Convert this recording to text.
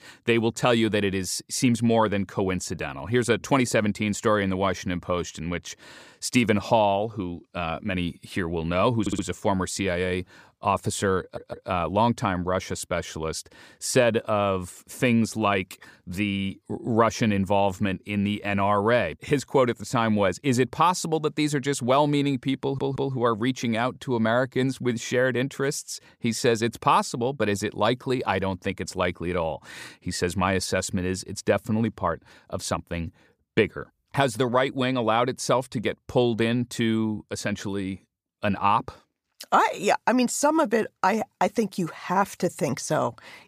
they will tell you that it is seems more than coincidental. Here's a 2017 story in the Washington Post in which Stephen Hall, who uh, many here will know, who's a former CIA officer, a uh, longtime Russia specialist, said of things like the Russian involvement in the NRA. His quote at the time was, "Is it possible that these are just well-meaning people who are reaching out to Americans with shared interests?" He says it's possible, but is it likely? I don't think it's likely at all. He says my assessment is it's definitely part of something bigger. Has the right wing allowed itself to get pulled into essentially an op I, yeah, I mean, some of it. I I think you have to think so.